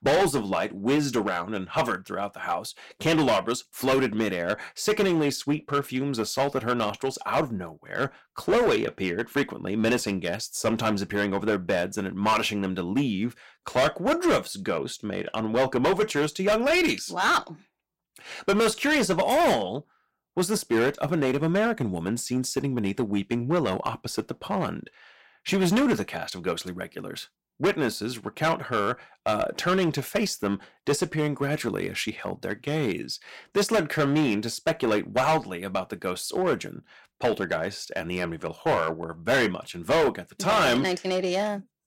Balls of light whizzed around and hovered throughout the house. Candelabras floated midair. Sickeningly sweet perfumes assaulted her nostrils out of nowhere. Chloe appeared frequently, menacing guests, sometimes appearing over their beds and admonishing them to leave. Clark Woodruff's ghost made unwelcome overtures to young ladies. Wow. But most curious of all, was the spirit of a Native American woman seen sitting beneath a weeping willow opposite the pond? She was new to the cast of ghostly regulars. Witnesses recount her uh, turning to face them, disappearing gradually as she held their gaze. This led Kermine to speculate wildly about the ghost's origin. Poltergeist and the Amityville Horror were very much in vogue at the right, time. 1980,